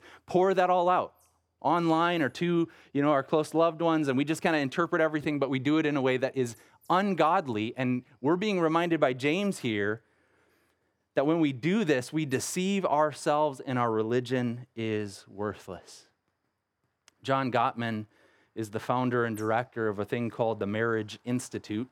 pour that all out online or to you know our close loved ones and we just kind of interpret everything but we do it in a way that is ungodly and we're being reminded by james here that when we do this we deceive ourselves and our religion is worthless john gottman is the founder and director of a thing called the marriage institute